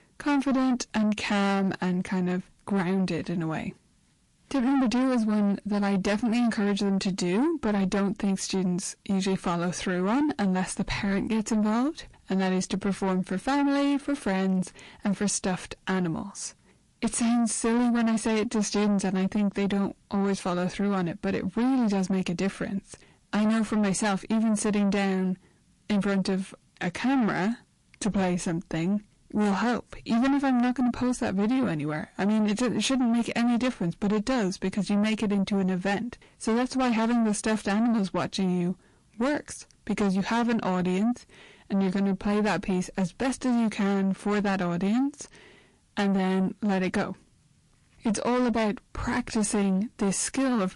confident and calm and kind of grounded in a way. Tip number two is one that I definitely encourage them to do, but I don't think students usually follow through on unless the parent gets involved, and that is to perform for family, for friends, and for stuffed animals. It sounds silly when I say it to students, and I think they don't always follow through on it, but it really does make a difference. I know for myself, even sitting down in front of a camera to play something. Will help, even if I'm not going to post that video anywhere. I mean, it shouldn't make any difference, but it does because you make it into an event. So that's why having the stuffed animals watching you works because you have an audience and you're going to play that piece as best as you can for that audience and then let it go. It's all about practicing this skill of